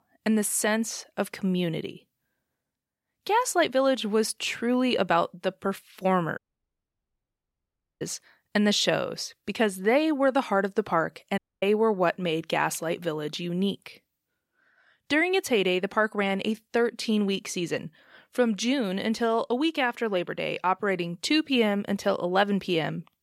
and the sense of community. Gaslight Village was truly about the performers, performances, and the shows because they were the heart of the park and they were what made Gaslight Village unique. During its heyday, the park ran a 13 week season. From June until a week after Labor Day, operating 2 p.m. until 11 p.m.